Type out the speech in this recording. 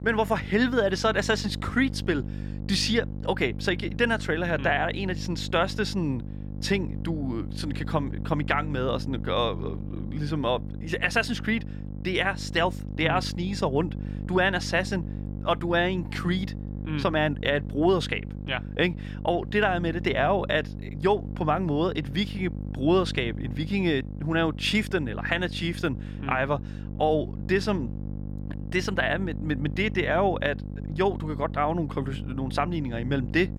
Men hvorfor helvede er det så et Assassin's Creed-spil? Du siger, okay, så i den her trailer her, mm. der er en af de sådan, største sådan, ting, du sådan, kan komme, komme i gang med. Og sådan, og, og, og, ligesom, og, Assassin's Creed, det er stealth. Det mm. er at snige sig rundt. Du er en assassin, og du er en creed. Mm. som er, en, er et broderskab, ja. Ikke? Og det der er med det, det er jo at jo på mange måder et vikinge en vikinge hun er jo chieften, eller han er chiften mm. Og det som det som der er med, med, med det, det er jo at jo du kan godt drage nogle konklus- nogle sammenligninger imellem det.